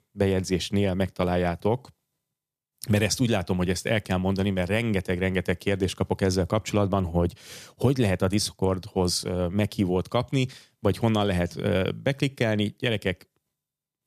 bejegyzésnél megtaláljátok, mert ezt úgy látom, hogy ezt el kell mondani, mert rengeteg-rengeteg kérdést kapok ezzel kapcsolatban, hogy hogy lehet a Discordhoz meghívót kapni, vagy honnan lehet beklikkelni. Gyerekek,